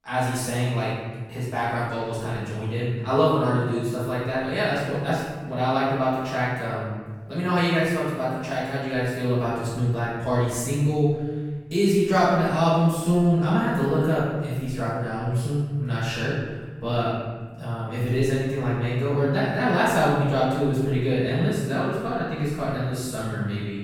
as he sang, like his background vocals kind of joined him. I love when artists do stuff like that. But yeah, that's what that's what I liked about the track. Um, let me know how you guys felt about the track. How'd you guys feel about this new Black Party single? Is he dropping an album soon? I'm gonna have to look up if he's dropping an album soon. I'm not sure, but. Um, if it is anything like Mango or that, that last album he dropped too was pretty good. Endless is that what it's called? I think it's called Endless Summer, maybe.